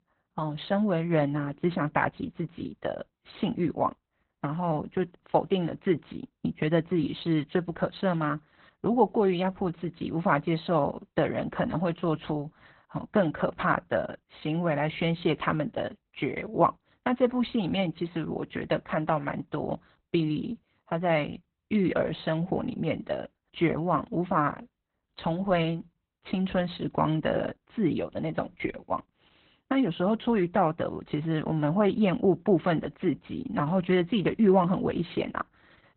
嗯、哦，身为人呐、啊，只想打击自己的性欲望，然后就否定了自己，你觉得自己是最不可赦吗？如果过于压迫自己、无法接受的人，可能会做出好、哦、更可怕的行为来宣泄他们的。绝望。那这部戏里面，其实我觉得看到蛮多比利他在育儿生活里面的绝望，无法重回青春时光的自由的那种绝望。那有时候出于道德，其实我们会厌恶部分的自己，然后觉得自己的欲望很危险啊